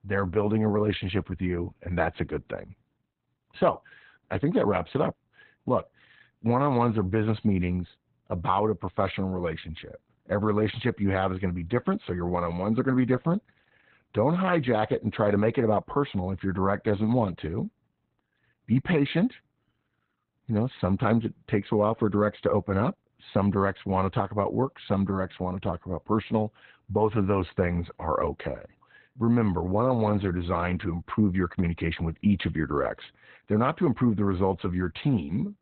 They're building a relationship with you, and that's a good thing. So I think that wraps it up. Look, one on ones are business meetings about a professional relationship. Every relationship you have is going to be different. So your one on ones are going to be different. Don't hijack it and try to make it about personal if your direct doesn't want to. Be patient. You know, sometimes it takes a while for directs to open up. Some directs want to talk about work. Some directs want to talk about personal. Both of those things are okay. Remember, one on ones are designed to improve your communication with each of your directs. They're not to improve the results of your team,